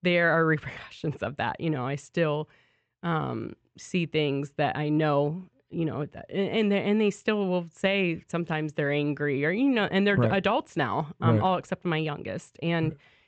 there are repercussions of that, you know, I still, um, See things that I know, you know, that, and they, and they still will say sometimes they're angry or you know, and they're right. adults now. Um, right. All except my youngest, and